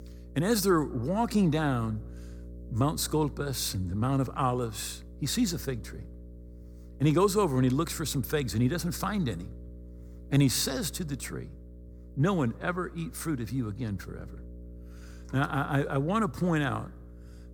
and as they're walking down mount scopus and the mount of olives, he sees a fig tree. and he goes over and he looks for some figs, and he doesn't find any. and he says to the tree, no one ever eat fruit of you again forever. now, i, I want to point out,